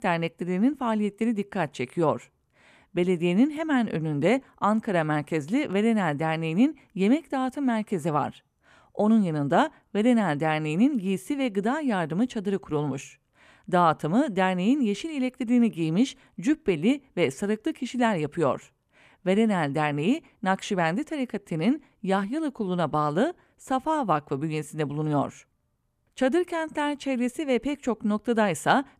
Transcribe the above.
derneklerinin faaliyetleri dikkat çekiyor. Belediyenin hemen önünde Ankara Merkezli Verenel Derneği'nin yemek dağıtım merkezi var. Onun yanında Verenel Derneği'nin giysi ve gıda yardımı çadırı kurulmuş. Dağıtımı derneğin yeşil ileklediğini giymiş cübbeli ve sarıklı kişiler yapıyor. Verenel Derneği, Nakşibendi Tarikatı'nın Yahyalı kuluna bağlı Safa Vakfı bünyesinde bulunuyor. Çadır kentler çevresi ve pek çok noktadaysa